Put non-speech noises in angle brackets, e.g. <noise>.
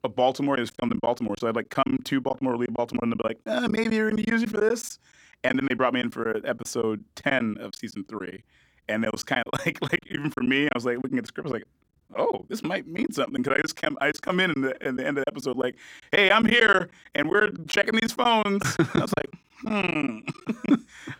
A Baltimore, it was filmed in Baltimore, so I'd like come to Baltimore or leave Baltimore, and they'd be like, eh, "Maybe you're gonna use you for this," and then they brought me in for episode ten of season three, and it was kind of like like even for me, I was like looking at the script, I was like. Oh, this might mean something because I just came. I just come in and the, the end of the episode, like, hey, I'm here and we're checking these phones. <laughs> I was like, hmm.